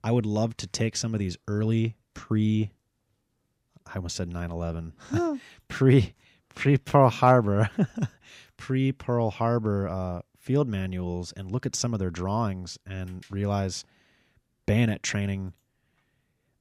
I would love to take some of these early pre—I almost said nine eleven pre pre Pearl Harbor pre Pearl Harbor uh, field manuals and look at some of their drawings and realize bayonet training.